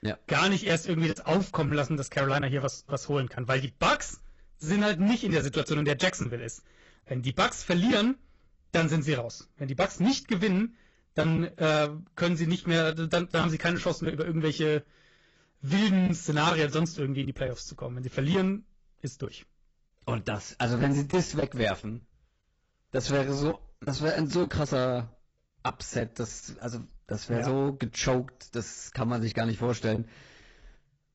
ja. gar nicht erst irgendwie das aufkommen lassen, dass Carolina hier was, was holen kann. Weil die Bucks sind halt nicht in der Situation, in der Jacksonville ist. Wenn die Bucks verlieren, dann sind sie raus. Wenn die Bucks nicht gewinnen, dann äh, können sie nicht mehr, dann, dann haben sie keine Chance mehr über irgendwelche wilden Szenarien, sonst irgendwie in die Playoffs zu kommen. Wenn die verlieren, ist durch und das also wenn sie das wegwerfen das wäre so das wäre ein so krasser upset das also das wäre ja. so gechoked das kann man sich gar nicht vorstellen